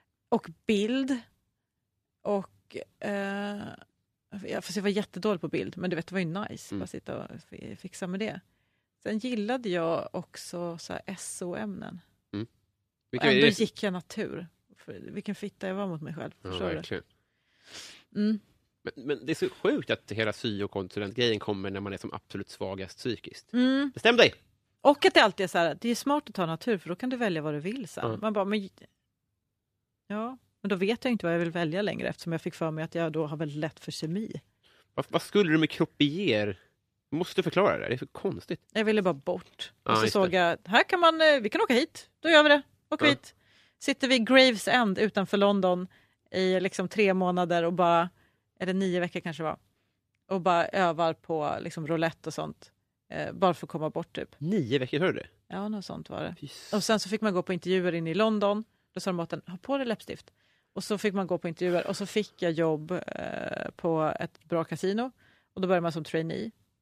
Och bild. Och... Eh, jag, jag var jättedålig på bild, men du vet, det var ju nice mm. att jag sitta och fixa med det. Sen gillade jag också så SO-ämnen. Ändå gick jag natur. Vilken fitta jag var mot mig själv. Ja, förstår det. Mm. Men, men det är så sjukt att hela grejen kommer när man är som absolut svagast psykiskt. Mm. Bestäm dig! Och att det alltid är så här, det är smart att ta natur för då kan du välja vad du vill sen. Uh-huh. Man bara, men, ja, men då vet jag inte vad jag vill välja längre eftersom jag fick för mig att jag då har väl lätt för kemi. Vad va skulle du med kropp i du måste förklara det, här. det är så konstigt. Jag ville bara bort. Ah, och så såg jag, här kan man, vi kan åka hit, då gör vi det vi sitter vid Graves End utanför London i liksom tre månader och bara, är det nio veckor kanske det var, och bara övar på liksom roulette och sånt. Eh, bara för att komma bort typ. Nio veckor, hörde du det? Ja, något sånt var det. Jesus. Och sen så fick man gå på intervjuer in i London, då sa de åt en, ha på dig läppstift. Och så fick man gå på intervjuer och så fick jag jobb eh, på ett bra kasino och då började man som trainee. Mm.